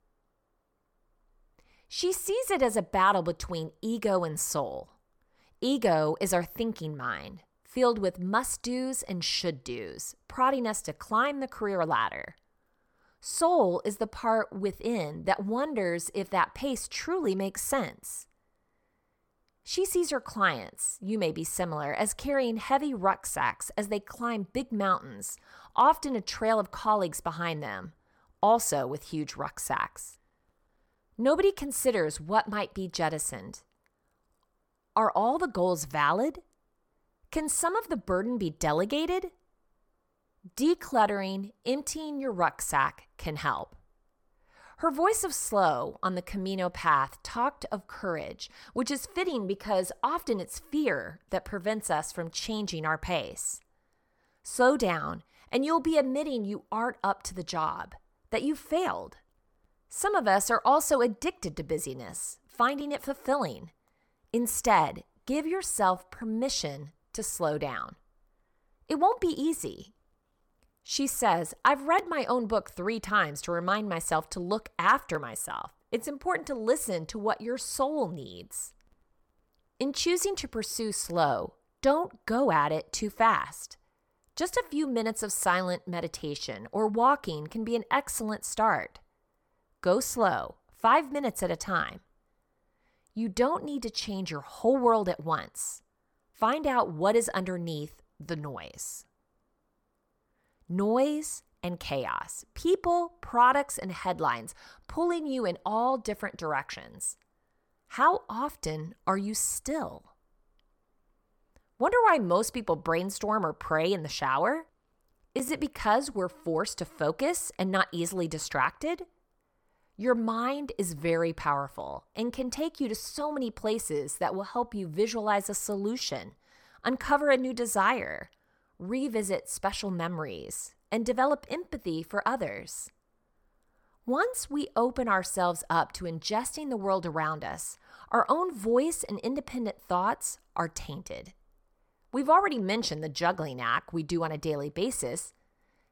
She sees it as a battle between ego and soul. Ego is our thinking mind, filled with must do's and should do's, prodding us to climb the career ladder. Soul is the part within that wonders if that pace truly makes sense. She sees her clients, you may be similar, as carrying heavy rucksacks as they climb big mountains, often a trail of colleagues behind them, also with huge rucksacks. Nobody considers what might be jettisoned. Are all the goals valid? Can some of the burden be delegated? Decluttering, emptying your rucksack can help. Her voice of slow on the Camino path talked of courage, which is fitting because often it's fear that prevents us from changing our pace. Slow down, and you'll be admitting you aren't up to the job, that you failed. Some of us are also addicted to busyness, finding it fulfilling. Instead, give yourself permission to slow down. It won't be easy. She says, I've read my own book three times to remind myself to look after myself. It's important to listen to what your soul needs. In choosing to pursue slow, don't go at it too fast. Just a few minutes of silent meditation or walking can be an excellent start. Go slow, five minutes at a time. You don't need to change your whole world at once. Find out what is underneath the noise. Noise and chaos, people, products, and headlines pulling you in all different directions. How often are you still? Wonder why most people brainstorm or pray in the shower? Is it because we're forced to focus and not easily distracted? Your mind is very powerful and can take you to so many places that will help you visualize a solution, uncover a new desire. Revisit special memories and develop empathy for others. Once we open ourselves up to ingesting the world around us, our own voice and independent thoughts are tainted. We've already mentioned the juggling act we do on a daily basis.